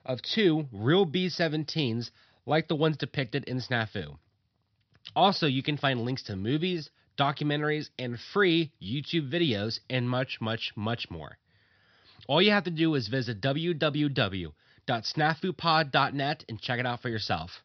of two real b-17s like the ones depicted in snafu also, you can find links to movies, documentaries, and free YouTube videos, and much, much, much more. All you have to do is visit www.snafupod.net and check it out for yourself.